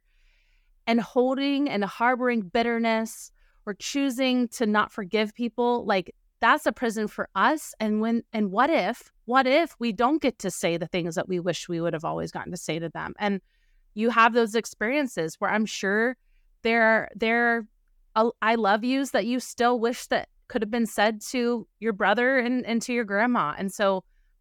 and holding and harboring bitterness or choosing to not forgive people like that's a prison for us and when and what if what if we don't get to say the things that we wish we would have always gotten to say to them and you have those experiences where i'm sure there are there are i love yous that you still wish that could have been said to your brother and, and to your grandma, and so I